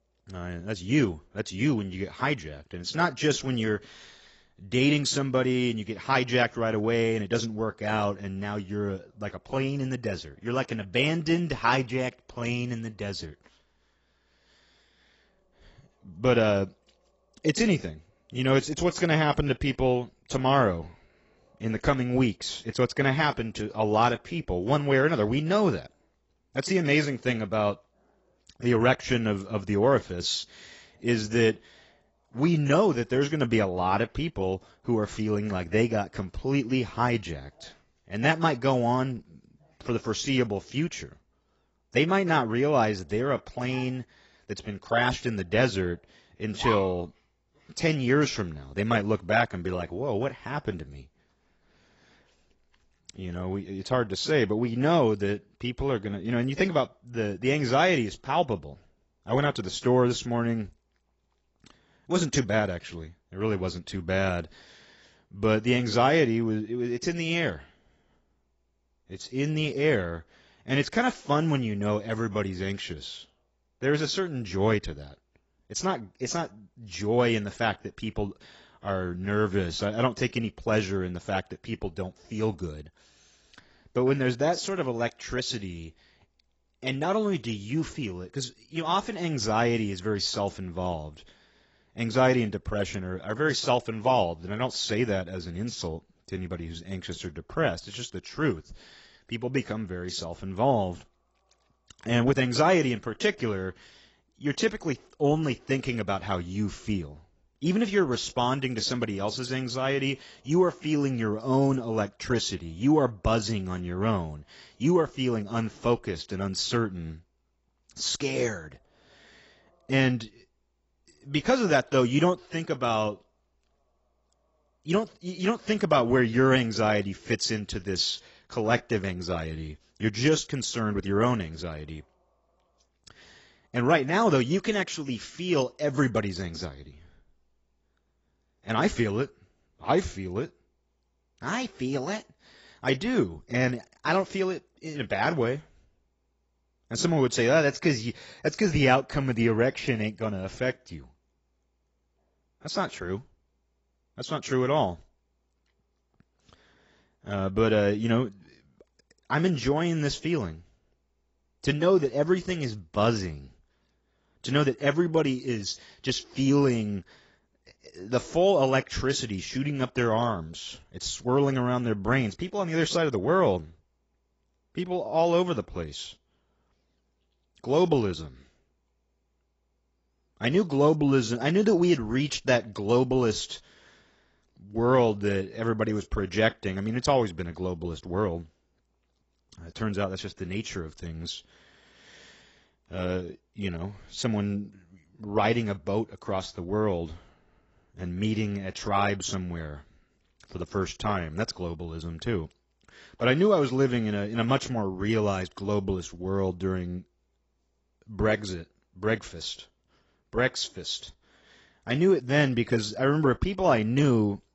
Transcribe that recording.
uh, that's you that's you when you get hijacked, and it's not just when you're dating somebody and you get hijacked right away and it doesn't work out and now you're a, like a plane in the desert you're like an abandoned hijacked plane in the desert but uh it's anything you know it's it's what's gonna happen to people tomorrow in the coming weeks it's what's gonna happen to a lot of people one way or another we know that that's the amazing thing about the erection of, of the orifice is that we know that there's going to be a lot of people who are feeling like they got completely hijacked and that might go on for the foreseeable future they might not realize they're a plane that's been crashed in the desert until 10 years from now they might look back and be like whoa what happened to me you know we, it's hard to say but we know that people are going to you know and you think about the the anxiety is palpable i went out to the store this morning it wasn't too bad, actually. It really wasn't too bad, but the anxiety was—it's it was, in the air. It's in the air, and it's kind of fun when you know everybody's anxious. There is a certain joy to that. It's not—it's not joy in the fact that people are nervous. I, I don't take any pleasure in the fact that people don't feel good. But when there's that sort of electricity, and not only do you feel it, because you know, often anxiety is very self-involved. Anxiety and depression are, are very self involved. And I don't say that as an insult to anybody who's anxious or depressed. It's just the truth. People become very self involved. And with anxiety in particular, you're typically only thinking about how you feel. Even if you're responding to somebody else's anxiety, you are feeling your own electricity. You are buzzing on your own. You are feeling unfocused and uncertain, scared. And because of that, though, you don't, think about, you don't you don't think about where your anxiety fits into this collective anxiety. You're just concerned with your own anxiety. And right now, though, you can actually feel everybody's anxiety. And I feel it. I feel it. I feel it. I do. And I don't feel it in a bad way. And someone would say that, oh, that's because the outcome of the erection ain't going to affect you. That's not true. That's not true at all. Uh, but, uh, you know, I'm enjoying this feeling to know that everything is buzzing, to know that everybody is just feeling the full electricity shooting up their arms. It's swirling around their brains. People on the other side of the world, people all over the place. Globalism. I knew globalism. I knew that we had reached that globalist world that everybody was projecting. I mean, it's always been a globalist world. Uh, it turns out that's just the nature of things. Uh, you know, someone riding a boat across the world and meeting a tribe somewhere for the first time that's globalism, too. But I knew I was living in a, in a much more realized globalist world during Brexit, breakfast. Breakfast. I knew it then because I remember people I knew,